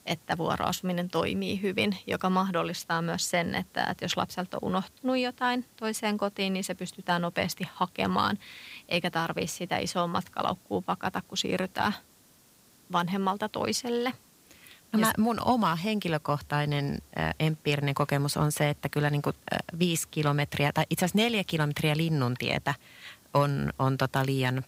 vuoroasuminen toimii hyvin, joka mahdollistaa myös sen, että, jos lapselta on unohtunut jotain toiseen kotiin, niin se pystytään nopeasti hakemaan, eikä tarvitse sitä isoa matkalaukkuun pakata, kun siirrytään vanhemmalta toiselle. No, Jos... mä, mun oma henkilökohtainen ä, empiirinen kokemus on se, että kyllä niin kuin, ä, viisi kilometriä tai itse asiassa neljä kilometriä linnuntietä on, on tota liian